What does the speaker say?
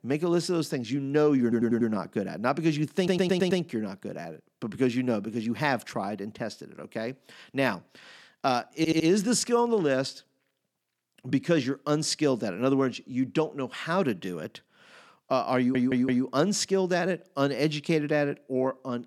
make a list of those things. You know you're not good at. Not because you think you're not good at it but because you know because you have tried and tested it okay now uh, is the skill on the list because you're unskilled at it in other words you don't know how to do it uh, are you unskilled at it uneducated at it or